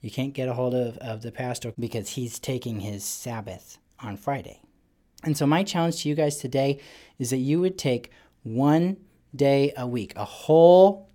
you can't get a hold of, of the pastor because he's taking his sabbath on friday and so my challenge to you guys today is that you would take one day a week a whole